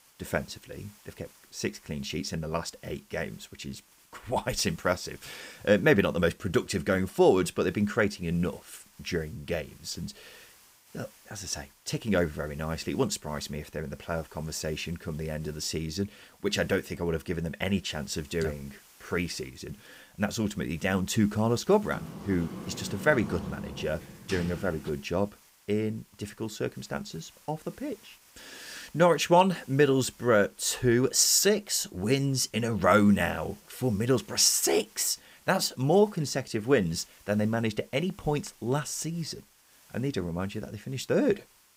Defensively, they've kept six clean sheets in the last eight games, which is quite impressive. Uh, maybe not the most productive going forward, but they've been creating enough during games. And uh, as I say, ticking over very nicely. It won't surprise me if they're in the playoff conversation come the end of the season, which I don't think I would have given them any chance of doing no. pre season. And that's ultimately down to Carlos Gobran, who is just a very good manager, doing a very good job in difficult circumstances off the pitch. Norwich 1, Middlesbrough 2, 6 wins in a row now for Middlesbrough 6. That's more consecutive wins than they managed at any point last season. I need to remind you that they finished third